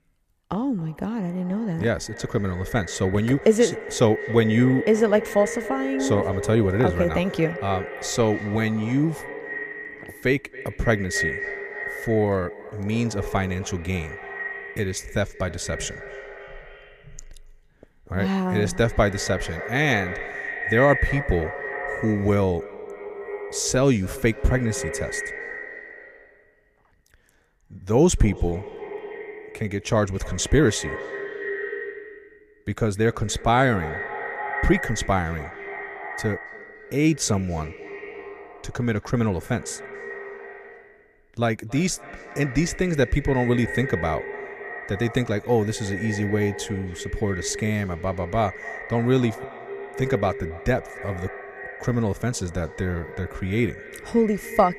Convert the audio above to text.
Oh my god, I didn't know that. Yes, it's a criminal offense. So when you is it, so when you Is it like falsifying? So I'm going to tell you what it is okay, right thank now. thank you. Um, so when you fake a pregnancy for means of financial gain, it is theft by deception. Right? Wow. it's death by deception and there are people who will sell you fake pregnancy tests those people can get charged with conspiracy because they're conspiring pre-conspiring to aid someone to commit a criminal offense like these and these things that people don't really think about that they think like oh this is an easy way to support a scam and blah blah blah don't really f- think about the depth of the criminal offenses that they're they're creating holy fuck